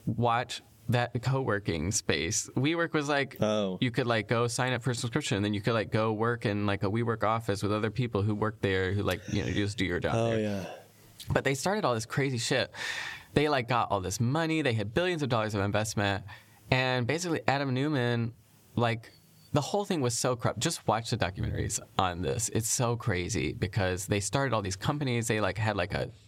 that? watch that co working space. WeWork was like, oh. you could like go sign up for a subscription, and then you could like go work in like a WeWork office with other people who work there who like, you know, just do your job. Oh, there. yeah. But they started all this crazy shit. They like got all this money, they had billions of dollars of investment and basically adam newman like the whole thing was so corrupt just watch the documentaries on this it's so crazy because they started all these companies they like had like a